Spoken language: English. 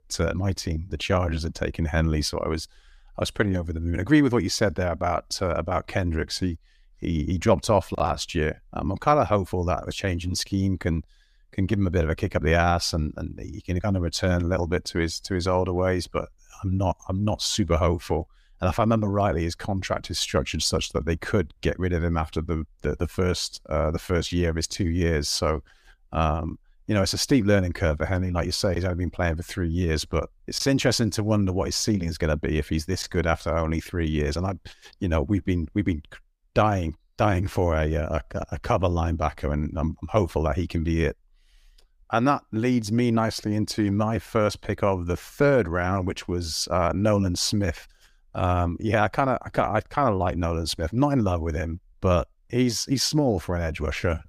uh, my team, the Chargers, had taken Henley. So I was I was pretty over the moon. I agree with what you said there about uh, about Kendricks. He, he he dropped off last year. Um, I'm kind of hopeful that a change in scheme can can give him a bit of a kick up the ass and and he can kind of return a little bit to his to his older ways, but. I'm not. I'm not super hopeful. And if I remember rightly, his contract is structured such that they could get rid of him after the the, the first uh, the first year of his two years. So, um, you know, it's a steep learning curve for Henry. Like you say, he's only been playing for three years. But it's interesting to wonder what his ceiling is going to be if he's this good after only three years. And I, you know, we've been we've been dying dying for a a, a cover linebacker, and I'm, I'm hopeful that he can be it. And that leads me nicely into my first pick of the third round, which was uh, Nolan Smith. Um, yeah, I kind of I I like Nolan Smith. Not in love with him, but he's, he's small for an edge rusher